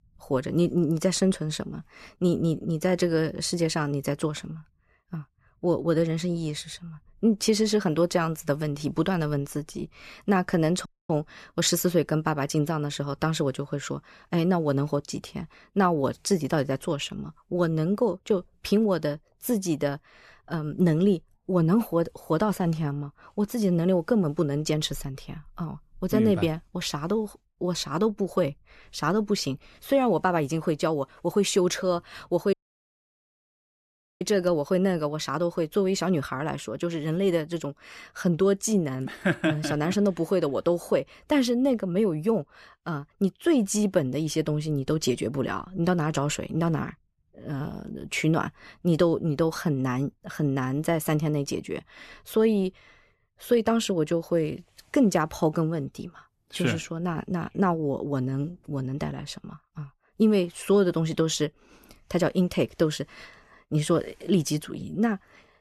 活着？你你在生存什么？你你你在这个世界上你在做什么？我我的人生意义是什么？嗯，其实是很多这样子的问题，不断的问自己。那可能从我十四岁跟爸爸进藏的时候，当时我就会说，哎，那我能活几天？那我自己到底在做什么？我能够就凭我的自己的，嗯、呃，能力，我能活活到三天吗？我自己的能力，我根本不能坚持三天啊、哦！我在那边，我啥都。我啥都不会，啥都不行。虽然我爸爸已经会教我，我会修车，我会这个，我会那个，我啥都会。作为小女孩来说，就是人类的这种很多技能，呃、小男生都不会的我都会。但是那个没有用，啊、呃，你最基本的一些东西你都解决不了。你到哪儿找水？你到哪儿？呃，取暖？你都你都很难很难在三天内解决。所以，所以当时我就会更加刨根问底嘛。就是说，那那那我我能我能带来什么啊、嗯？因为所有的东西都是，它叫 intake，都是你说利己主义。那